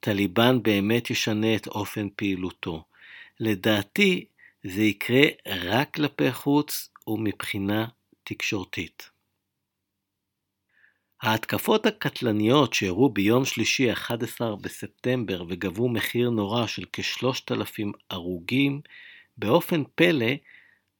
טליבן באמת ישנה את אופן פעילותו. לדעתי, זה יקרה רק כלפי חוץ ומבחינה תקשורתית. ההתקפות הקטלניות שאירעו ביום שלישי 11 בספטמבר וגבו מחיר נורא של כ-3,000 הרוגים, באופן פלא